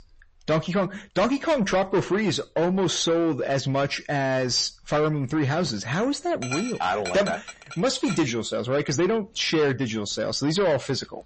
Donkey Kong Donkey Kong Tropical Freeze almost sold as much as Fire Emblem 3 Houses. How is that real? I don't like that. that. Must be digital sales, right? Cuz they don't share digital sales. So these are all physical.